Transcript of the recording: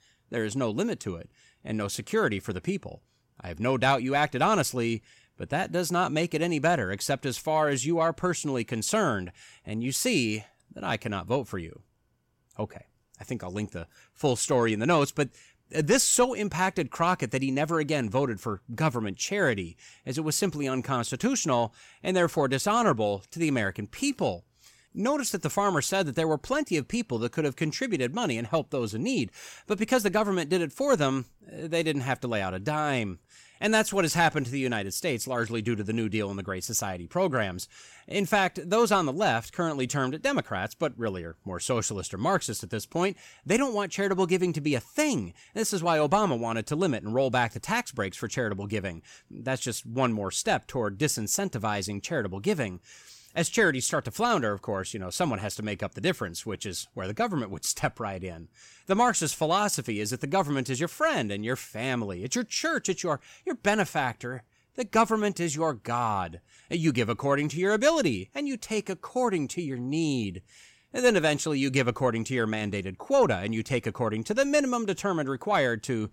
there is no limit to it and no security for the people i have no doubt you acted honestly but that does not make it any better except as far as you are personally concerned and you see that i cannot vote for you okay i think i'll link the full story in the notes but this so impacted Crockett that he never again voted for government charity, as it was simply unconstitutional and therefore dishonorable to the American people. Notice that the farmer said that there were plenty of people that could have contributed money and helped those in need, but because the government did it for them, they didn't have to lay out a dime. And that's what has happened to the United States largely due to the New Deal and the Great Society programs. In fact, those on the left, currently termed it Democrats, but really are more socialist or Marxist at this point, they don't want charitable giving to be a thing. This is why Obama wanted to limit and roll back the tax breaks for charitable giving. That's just one more step toward disincentivizing charitable giving. As charities start to flounder, of course, you know, someone has to make up the difference, which is where the government would step right in. The Marxist philosophy is that the government is your friend and your family. It's your church, it's your, your benefactor. The government is your God. You give according to your ability, and you take according to your need. And then eventually you give according to your mandated quota, and you take according to the minimum determined required to